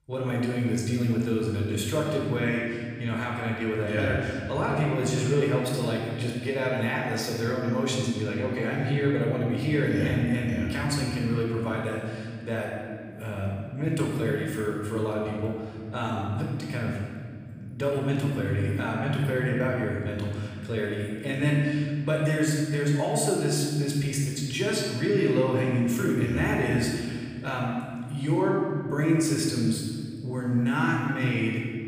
what am I doing that's dealing with those in a destructive way you know how can I deal with that yeah. better a lot of people it just really helps to like just get out an atlas of their own emotions and be like okay I'm here but I want to be here and yeah. and, and yeah. counseling can really provide that that uh, mental clarity for for a lot of people um, to kind of double mental clarity uh, mental clarity about your mental clarity and then but there's there's also this this piece that's just really low hanging fruit and yeah. that is um, your brain systems were not made